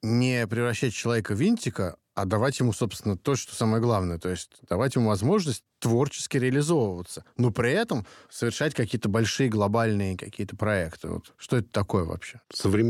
не превращать человека в Винтика а давать ему, собственно, то, что самое главное, то есть давать ему возможность творчески реализовываться, но при этом совершать какие-то большие глобальные какие-то проекты. Вот. Что это такое вообще?